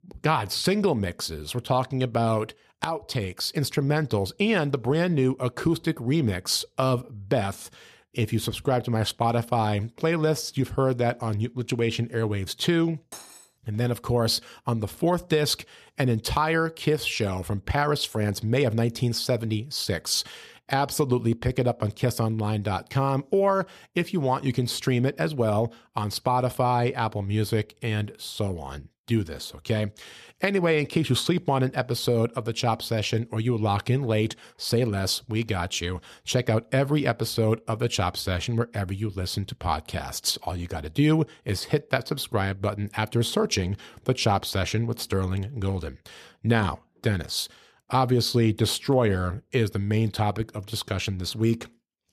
God, single mixes. We're talking about outtakes, instrumentals, and the brand new acoustic remix of Beth. If you subscribe to my Spotify playlists, you've heard that on Lituation Airwaves 2. And then, of course, on the fourth disc, an entire Kiss show from Paris, France, May of 1976. Absolutely, pick it up on kissonline.com, or if you want, you can stream it as well on Spotify, Apple Music, and so on. Do this, okay? Anyway, in case you sleep on an episode of the Chop Session or you lock in late, say less. We got you. Check out every episode of the Chop Session wherever you listen to podcasts. All you got to do is hit that subscribe button after searching the Chop Session with Sterling Golden. Now, Dennis. Obviously, Destroyer is the main topic of discussion this week.